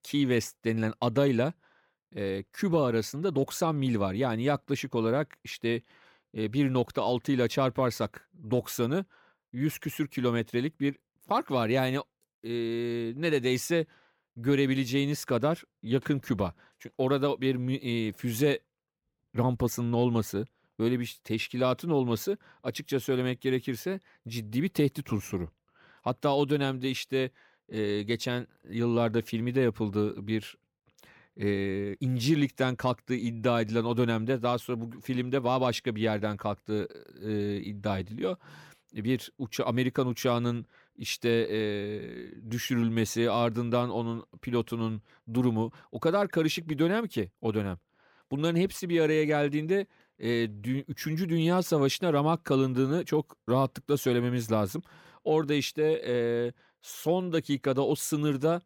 Key West denilen adayla ee, Küba arasında 90 mil var. Yani yaklaşık olarak işte e, 1.6 ile çarparsak 90'ı 100 küsür kilometrelik bir fark var. Yani e, neredeyse görebileceğiniz kadar yakın Küba. Çünkü orada bir e, füze rampasının olması, böyle bir teşkilatın olması açıkça söylemek gerekirse ciddi bir tehdit unsuru. Hatta o dönemde işte e, geçen yıllarda filmi de yapıldı bir ee, incirlikten kalktığı iddia edilen o dönemde daha sonra bu filmde va başka bir yerden kalktığı e, iddia ediliyor Bir uça, Amerikan uçağının işte e, düşürülmesi ardından onun pilotunun durumu o kadar karışık bir dönem ki o dönem Bunların hepsi bir araya geldiğinde 3 e, Dünya Savaşı'na ramak kalındığını çok rahatlıkla söylememiz lazım Orada işte e, son dakikada o sınırda